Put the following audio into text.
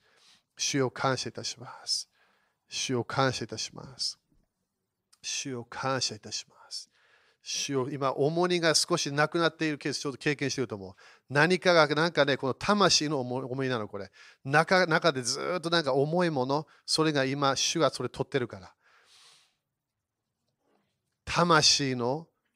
。主を感謝いたします。主を感謝いたします。主を感謝いたします。主を今、重荷が少しなくなっているケースを経験していると思う。何かがなんかねこの魂の重いなのこれ中,中でずっとなんか重いもの、それが今、主がそれを取っているから。魂の